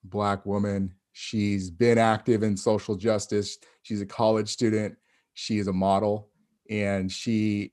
black woman she's been active in social justice she's a college student she is a model and she